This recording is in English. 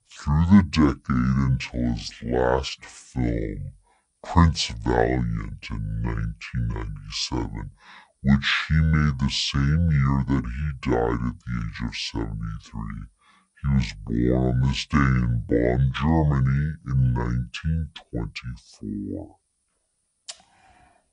through the decade until his last film. Prince Valiant in 1997, which he made the same year that he died at the age of 73. He was born on this day in Bonn, Germany in